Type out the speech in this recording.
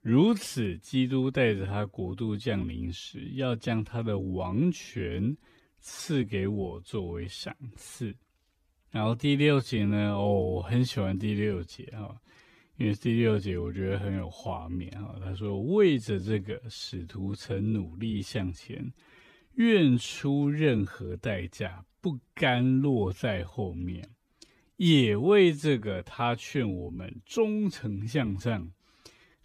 如此，基督带着他国度降临时，要将他的王权赐给我作为赏赐。”然后第六节呢，哦，我很喜欢第六节哈。因为第六节我觉得很有画面他说为着这个使徒曾努力向前，愿出任何代价，不甘落在后面，也为这个他劝我们忠诚向上